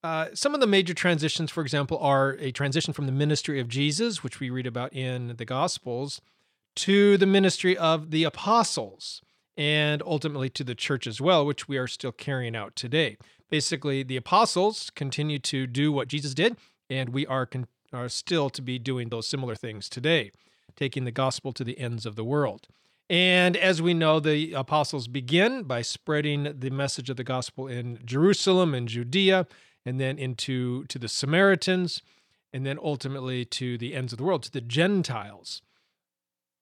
some of the major transitions, for example, are a transition from the ministry of Jesus, which we read about in the Gospels, to the ministry of the apostles, and ultimately to the church as well, which we are still carrying out today. Basically, the apostles continue to do what Jesus did, and we are continuing are still to be doing those similar things today taking the gospel to the ends of the world. And as we know the apostles begin by spreading the message of the gospel in Jerusalem and Judea and then into to the Samaritans and then ultimately to the ends of the world to the Gentiles.